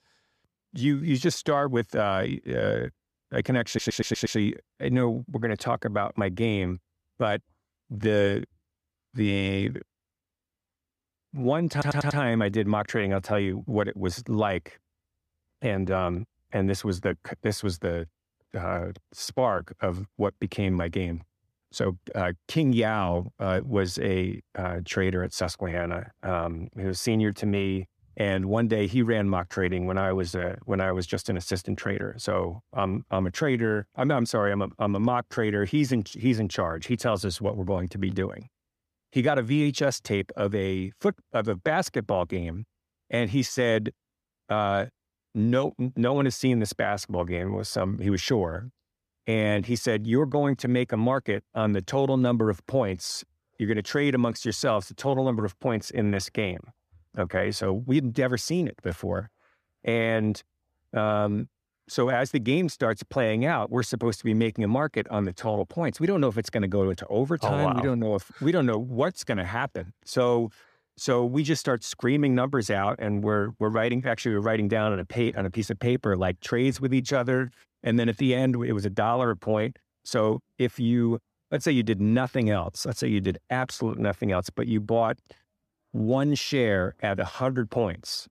You you just start with uh, uh, I can actually I know we're going to talk about my game, but the the one time I did mock trading, I'll tell you what it was like, and um and this was the this was the uh, spark of what became my game. So uh, King Yao uh, was a uh, trader at Susquehanna um, He was senior to me. And one day he ran mock trading when I was, a, when I was just an assistant trader. So I'm, I'm a trader. I'm, I'm sorry, I'm a, I'm a mock trader. He's in, he's in charge. He tells us what we're going to be doing. He got a VHS tape of a, foot, of a basketball game. And he said, uh, no, no one has seen this basketball game. Was some, he was sure. And he said, You're going to make a market on the total number of points. You're going to trade amongst yourselves the total number of points in this game. Okay, so we'd never seen it before, and um, so as the game starts playing out, we're supposed to be making a market on the total points. We don't know if it's going to go into overtime. Oh, wow. We don't know if we don't know what's going to happen. So, so we just start screaming numbers out, and we're we're writing actually we're writing down on a pay, on a piece of paper like trades with each other, and then at the end it was a dollar a point. So if you let's say you did nothing else, let's say you did absolutely nothing else, but you bought one share at 100 points